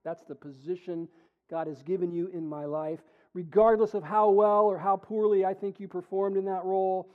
That's the position God has given you in my life, regardless of how well or how poorly I think you performed in that role.